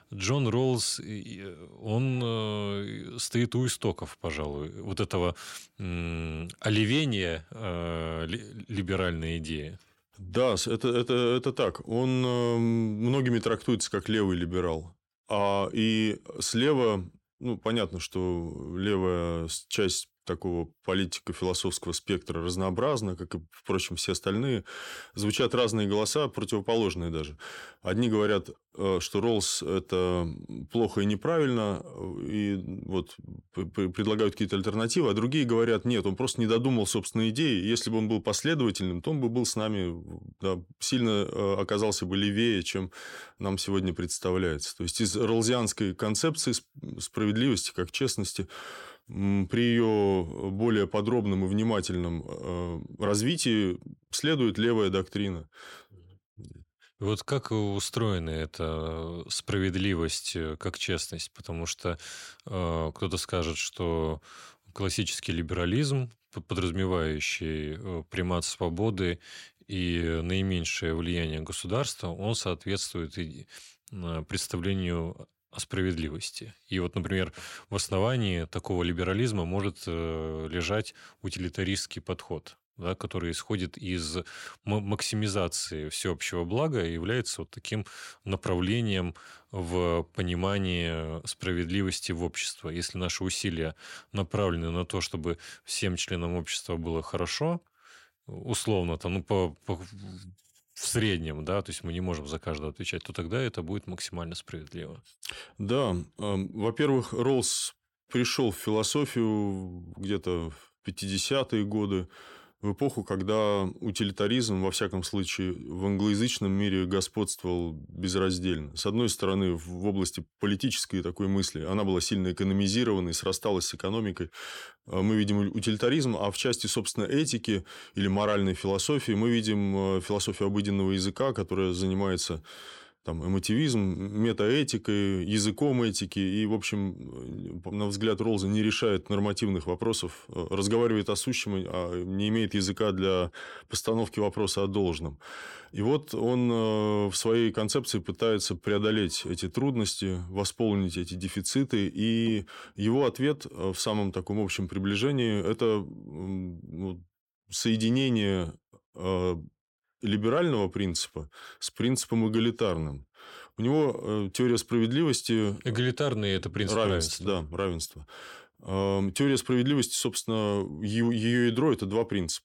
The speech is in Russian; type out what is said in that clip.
Джон Роллс он стоит у истоков, пожалуй, вот этого оливения либеральной идеи. Да, это это это так. Он многими трактуется как левый либерал. А и слева, ну, понятно, что левая часть такого политико-философского спектра разнообразно, как и, впрочем, все остальные. Звучат разные голоса, противоположные даже. Одни говорят, что Роллс – это плохо и неправильно, и вот предлагают какие-то альтернативы, а другие говорят, нет, он просто не додумал собственной идеи. Если бы он был последовательным, то он бы был с нами, да, сильно оказался бы левее, чем нам сегодня представляется. То есть, из роллзианской концепции справедливости, как честности, при ее более подробном и внимательном развитии следует левая доктрина. Вот как устроена эта справедливость, как честность? Потому что кто-то скажет, что классический либерализм, подразумевающий примат свободы и наименьшее влияние государства, он соответствует представлению справедливости. И вот, например, в основании такого либерализма может лежать утилитаристский подход, да, который исходит из максимизации всеобщего блага и является вот таким направлением в понимании справедливости в обществе. Если наши усилия направлены на то, чтобы всем членам общества было хорошо, условно-то, ну, по в среднем, да, то есть мы не можем за каждого отвечать, то тогда это будет максимально справедливо. Да. Во-первых, Роллс пришел в философию где-то в 50-е годы в эпоху, когда утилитаризм, во всяком случае, в англоязычном мире господствовал безраздельно. С одной стороны, в области политической такой мысли она была сильно экономизирована и срасталась с экономикой. Мы видим утилитаризм, а в части, собственно, этики или моральной философии мы видим философию обыденного языка, которая занимается там, эмотивизм, метаэтика, языком этики. И, в общем, на взгляд Ролза не решает нормативных вопросов, разговаривает о сущем, а не имеет языка для постановки вопроса о должном. И вот он в своей концепции пытается преодолеть эти трудности, восполнить эти дефициты. И его ответ в самом таком общем приближении – это соединение либерального принципа с принципом эгалитарным. У него теория справедливости эгалитарные это принцип равенство, равенства, да, равенства. Теория справедливости, собственно, ее ядро это два